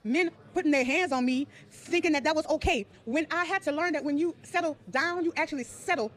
men Putting their hands on me, thinking that that was okay. When I had to learn that when you settle down, you actually settle